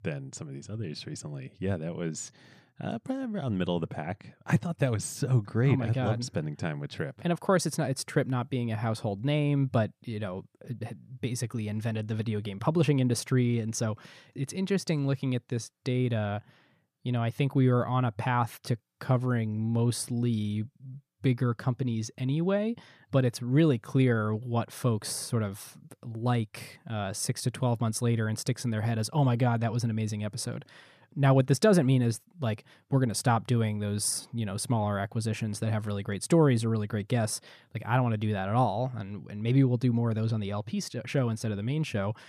than some of these others recently. Yeah, that was uh, probably around the middle of the pack. I thought that was so great. Oh my I God. love spending time with Trip. And of course, it's not it's Trip not being a household name, but you know, it had basically invented the video game publishing industry, and so it's interesting looking at this data. You know, I think we were on a path to covering mostly bigger companies anyway but it's really clear what folks sort of like uh, six to twelve months later and sticks in their head as oh my god that was an amazing episode now what this doesn't mean is like we're going to stop doing those you know smaller acquisitions that have really great stories or really great guests like i don't want to do that at all and, and maybe we'll do more of those on the lp st- show instead of the main show